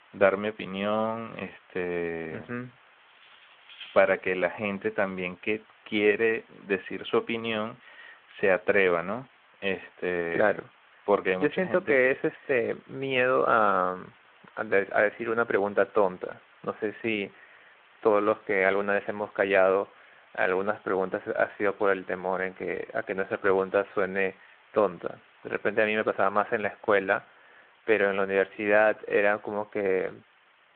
dar mi opinión este uh-huh. para que la gente también que quiere decir su opinión se atreva no este claro porque mucha Yo siento gente que, que es este miedo a, a decir una pregunta tonta. No sé si todos los que alguna vez hemos callado algunas preguntas ha sido por el temor en que, a que nuestra pregunta suene tonta. De repente a mí me pasaba más en la escuela, pero en la universidad era como que